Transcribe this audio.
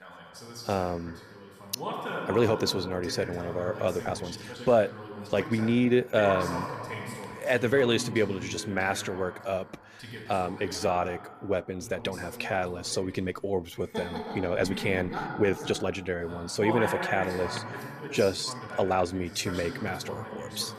Um, I really hope this wasn't already said in one of our other past ones, but like we need um, at the very least to be able to just masterwork up. Um, exotic weapons that don't have catalysts so we can make orbs with them you know as we can with just legendary ones so even if a catalyst just allows me to make masterwork orbs